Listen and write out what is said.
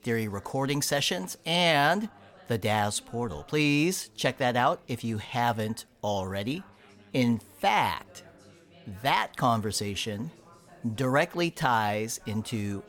theory recording sessions and the das portal please check that out if you haven't Already. In fact, that conversation directly ties into